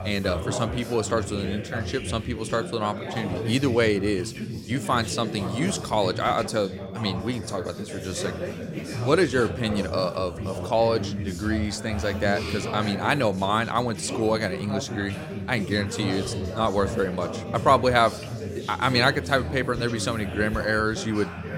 And uh, for some people, it starts with an internship. Some people it starts with an opportunity. Either way, it is you find something. Use college. I, I tell. I mean, we can talk about this for just a second. What is your opinion of of, of college degrees, things like that? Because I mean, I know mine. I went to school. I got an English degree. I can guarantee you, it's not worth very much. I probably have. I mean, I could type a paper, and there'd be so many grammar errors. You would.